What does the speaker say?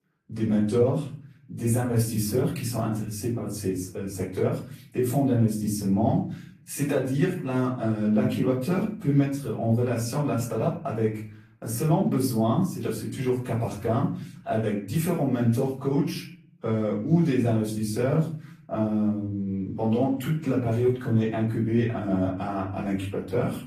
des mentors, des investisseurs qui sont intéressés par ces euh, secteurs, des fonds d'investissement. C'est-à-dire, la, euh, l'incubateur peut mettre en relation la start-up avec selon besoin, c'est-à-dire, c'est toujours cas par cas, avec différents mentors, coachs, euh, ou des investisseurs euh, pendant toute la période qu'on est incubé euh, à, à l'incubateur.